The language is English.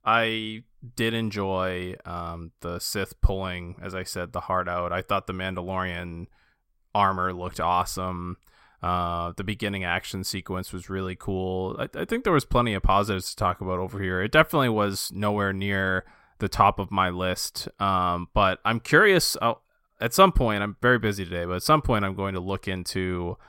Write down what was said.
i did enjoy um, the sith pulling as i said the heart out i thought the mandalorian armor looked awesome uh, the beginning action sequence was really cool I, I think there was plenty of positives to talk about over here it definitely was nowhere near the top of my list um, but i'm curious uh, at some point i'm very busy today but at some point i'm going to look into